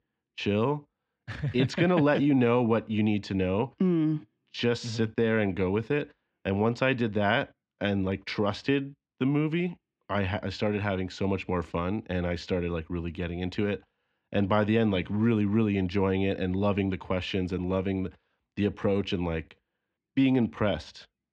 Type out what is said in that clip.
chill it's gonna let you know what you need to know mm. just mm-hmm. sit there and go with it and once i did that and like trusted the movie I, ha- I started having so much more fun and i started like really getting into it and by the end like really really enjoying it and loving the questions and loving the approach and like being impressed